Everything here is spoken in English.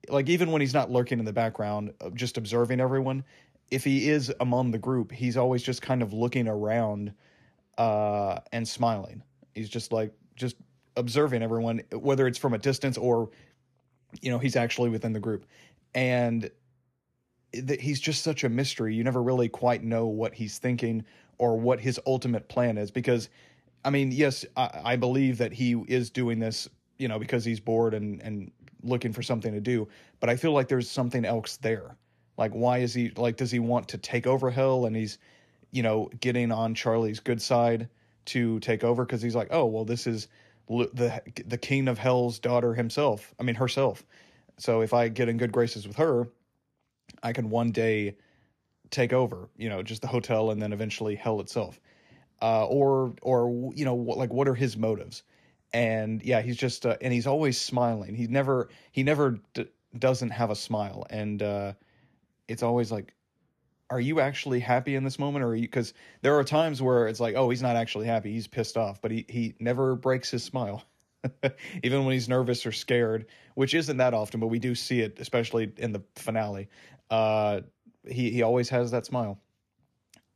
like even when he's not lurking in the background, just observing everyone, if he is among the group, he's always just kind of looking around uh, and smiling. He's just like, just observing everyone, whether it's from a distance or, you know, he's actually within the group and that he's just such a mystery you never really quite know what he's thinking or what his ultimate plan is because i mean yes i believe that he is doing this you know because he's bored and and looking for something to do but i feel like there's something else there like why is he like does he want to take over hell and he's you know getting on charlie's good side to take over because he's like oh well this is the the king of hell's daughter himself i mean herself so if i get in good graces with her i can one day take over you know just the hotel and then eventually hell itself uh, or or you know what, like what are his motives and yeah he's just uh, and he's always smiling he never he never d- doesn't have a smile and uh it's always like are you actually happy in this moment or because there are times where it's like oh he's not actually happy he's pissed off but he he never breaks his smile even when he's nervous or scared which isn't that often but we do see it especially in the finale uh he he always has that smile